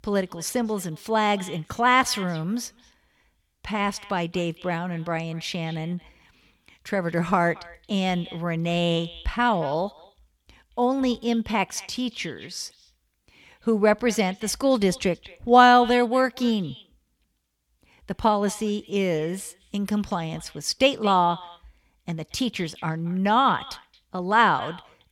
political symbols and flags in classrooms passed by Dave Brown and Brian Shannon, Trevor DeHart, and Renee Powell only impacts teachers who represent the school district while they're working. The policy is in compliance with state law, and the teachers are not allowed...